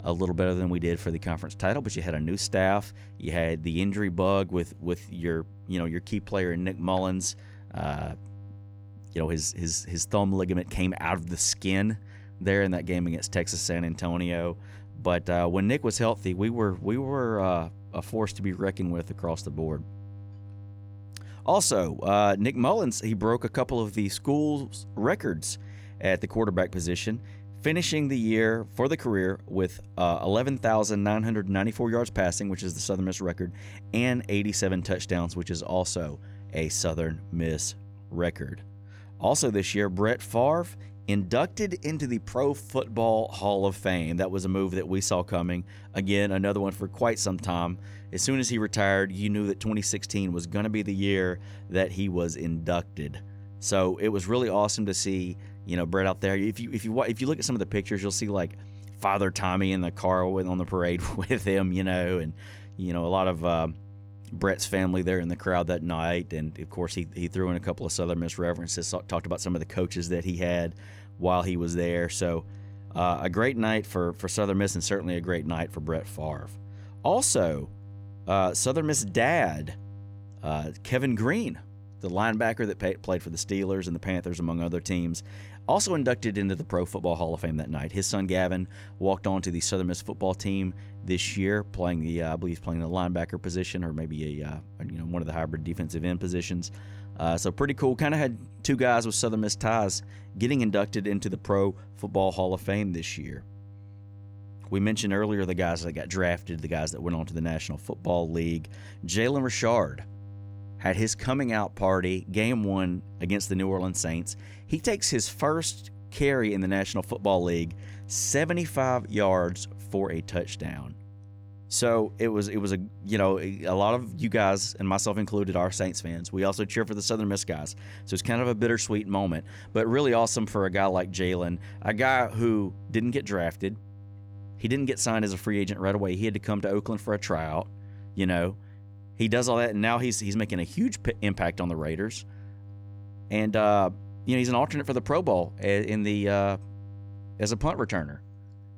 a little better than we did for the conference title, but you had a new staff. You had the injury bug with with your you know your key player, Nick Mullins. Uh, you know his, his, his thumb ligament came out of the skin there in that game against Texas San Antonio. But uh, when Nick was healthy, we were we were uh, a force to be reckoned with across the board. Also, uh, Nick Mullins he broke a couple of the school's records at the quarterback position. Finishing the year for the career with uh, 11,994 yards passing, which is the Southern Miss record, and 87 touchdowns, which is also a Southern Miss record. Also, this year, Brett Favre inducted into the Pro Football Hall of Fame. That was a move that we saw coming. Again, another one for quite some time. As soon as he retired, you knew that 2016 was going to be the year that he was inducted. So it was really awesome to see you know Brett out there. If you, if, you, if you look at some of the pictures, you'll see like Father Tommy in the car with, on the parade with him, you know, and you know a lot of uh, Brett's family there in the crowd that night. And of course, he, he threw in a couple of Southern Miss references, talked about some of the coaches that he had while he was there. So uh, a great night for, for Southern Miss, and certainly a great night for Brett Favre. Also, uh, Southern Miss dad uh, Kevin Green the linebacker that paid, played for the Steelers and the Panthers among other teams also inducted into the pro football hall of fame that night his son gavin walked on to the southern miss football team this year playing the uh, i believe playing the linebacker position or maybe a uh, you know one of the hybrid defensive end positions uh, so pretty cool kind of had two guys with southern miss ties getting inducted into the pro football hall of fame this year we mentioned earlier the guys that got drafted the guys that went on to the national football league jalen richard at his coming out party, game one against the New Orleans Saints. He takes his first carry in the National Football League, 75 yards for a touchdown. So it was, it was a, you know, a lot of you guys and myself included are Saints fans. We also cheer for the Southern Miss Guys. So it's kind of a bittersweet moment, but really awesome for a guy like Jalen, a guy who didn't get drafted. He didn't get signed as a free agent right away. He had to come to Oakland for a tryout, you know. He does all that, and now he's he's making a huge impact on the Raiders, and uh, you know he's an alternate for the Pro Bowl in the uh, as a punt returner.